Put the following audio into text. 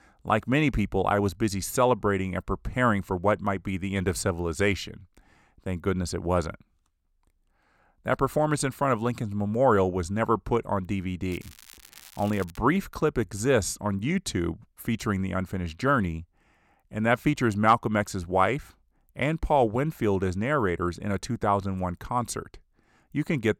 like many people, I was busy celebrating and preparing for what might be the end of civilization. Thank goodness it wasn't. That performance in front of Lincoln's memorial was never put on DVD. Only a brief clip exists on YouTube featuring the unfinished journey, and that features Malcolm X's wife and Paul Winfield as narrators in a 2001 concert. You can get